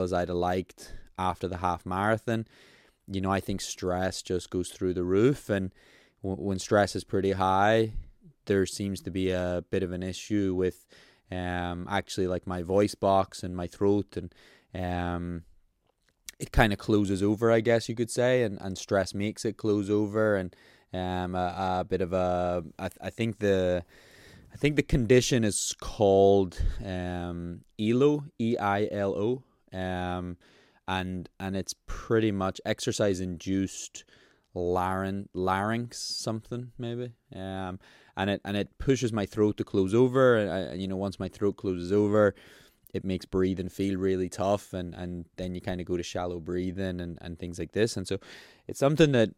as I'd have liked after the half marathon you know I think stress just goes through the roof and w- when stress is pretty high there seems to be a bit of an issue with um actually like my voice box and my throat and um it kind of closes over I guess you could say and and stress makes it close over and um, a, a bit of a, I th- I think the, I think the condition is called um, ELO E I L O, um, and and it's pretty much exercise induced laryn larynx something maybe, um, and it and it pushes my throat to close over, and I, you know once my throat closes over it makes breathing feel really tough and and then you kind of go to shallow breathing and and things like this and so it's something that